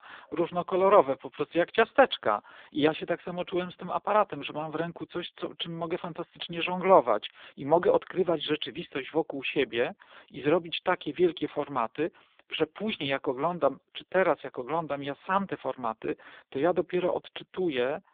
różnokolorowe, po prostu jak ciasteczka. I ja się tak samo czułem z tym aparatem, że mam w ręku coś, co, czym mogę fantastycznie żonglować i mogę odkrywać rzeczywistość wokół siebie i zrobić takie wielkie formaty, że później, jak oglądam, czy teraz, jak oglądam ja sam te formaty, to ja dopiero odczytuję